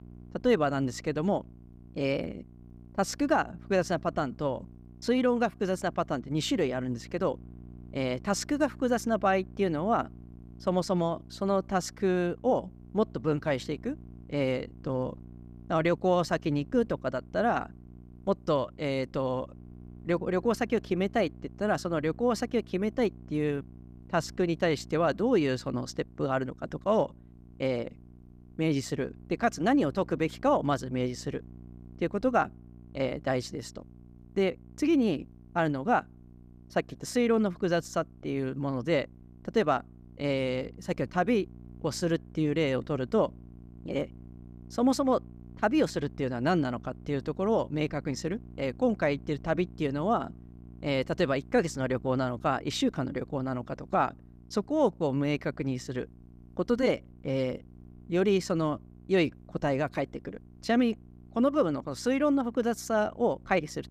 て例えばなんですけども、えー、タスクが複雑なパターンと推論が複雑なパターンって2種類あるんですけど、えー、タスクが複雑な場合っていうのはそもそもそのタスクをもっと分解していく、えー、と旅行先に行くとかだったら、もっと,、えー、と旅,旅行先を決めたいって言ったら、その旅行先を決めたいっていうタスクに対しては、どういうそのステップがあるのかとかを、えー、明示するで、かつ何を解くべきかをまず明示するっていうことが、えー、大事ですと。で、次にあるのが、さっき言った推論の複雑さっていうもので、例えば、えー、さっきの旅をするっていう例を取ると、えー、そもそも旅ををすするる。っってていいううののは何なのかっていうところを明確にする、えー、今回行ってる旅っていうのは、えー、例えば1ヶ月の旅行なのか、1週間の旅行なのかとか、そこをこう明確にすることで、えー、よりその良い答えが返ってくる。ちなみに、この部分の,この推論の複雑さを回避する